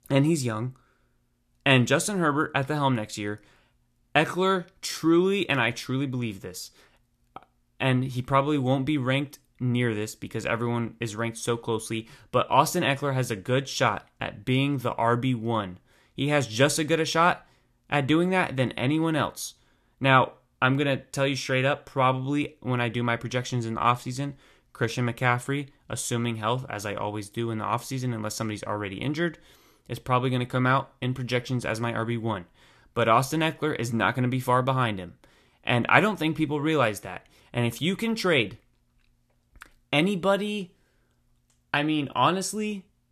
and he's young, and Justin Herbert at the helm next year, Eckler truly and I truly believe this. And he probably won't be ranked near this because everyone is ranked so closely, but Austin Eckler has a good shot at being the RB1. He has just as good a shot at doing that than anyone else. Now, I'm going to tell you straight up, probably when I do my projections in the offseason. Christian McCaffrey, assuming health, as I always do in the offseason, unless somebody's already injured, is probably going to come out in projections as my RB1. But Austin Eckler is not going to be far behind him. And I don't think people realize that. And if you can trade anybody, I mean, honestly,